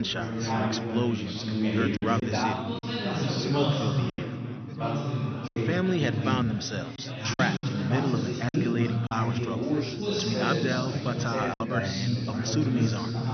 and explosions could be heard throughout the city. Smoke filled the air. The family had found themselves trapped in the middle of an escalating power struggle between Abdel Fatah al-Burhan of the Sudanese army